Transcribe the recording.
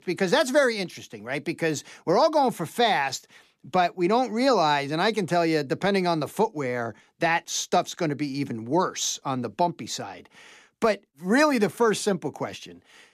because that's very interesting, right? Because we're all going for fast, but we don't realize. And I can tell you, depending on the footwear, that stuff's going to be even worse on the bumpy side. But really, the first simple question